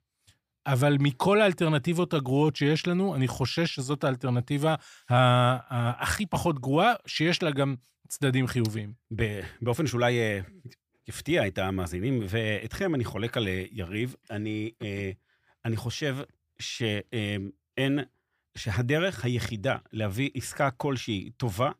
אבל מכל האלטרנטיבות הגרועות שיש לנו, אני חושש שזאת האלטרנטיבה הכי פחות גרועה, שיש לה גם צדדים חיוביים. ب... באופן שאולי... הפתיע את המאזינים, ואתכם אני חולק על יריב. אני, אה, אני חושב שאה, אה, אין, שהדרך היחידה להביא עסקה כלשהי טובה,